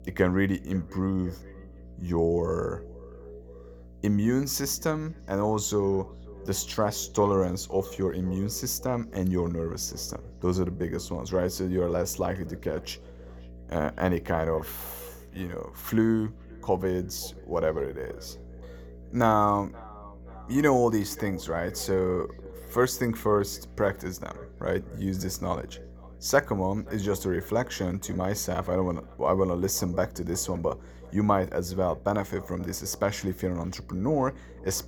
it can really improve your immune system. And also the stress tolerance of your immune system and your nervous system. Those are the biggest ones, right? So you're less likely to catch uh, any kind of. You know, flu, COVID, whatever it is. Now, you know all these things, right? So, first thing first, practice them, right? Use this knowledge. Second one is just a reflection to myself. I don't want to I wanna listen back to this one, but you might as well benefit from this, especially if you're an entrepreneur,